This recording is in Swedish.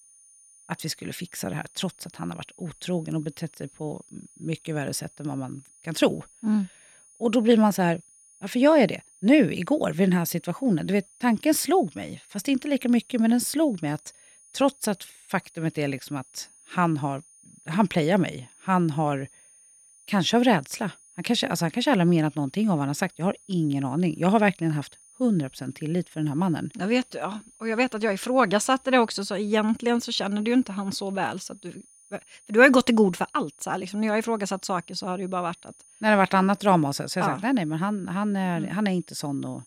att vi skulle fixa det här, trots att han har varit otrogen och betett sig på mycket värre sätt än vad man kan tro. Mm. Och då blir man så här, varför gör jag det? Nu, igår, vid den här situationen? Du vet, tanken slog mig, fast inte lika mycket, men den slog mig att trots att faktumet är liksom att han, har, han playar mig, han har Kanske av rädsla. Han kanske, alltså han kanske aldrig har menat någonting av vad han har sagt. Jag har ingen aning. Jag har verkligen haft 100% tillit för den här mannen. Det vet jag vet det. Och jag vet att jag ifrågasatte det också, så egentligen så känner du ju inte han så väl. Så att du... För du har ju gått i god för allt. så här. Liksom, När jag har ifrågasatt saker så har det ju bara varit att... När det har varit annat drama så har jag ja. sagt, nej, nej men han, han, är, han är inte sån. och...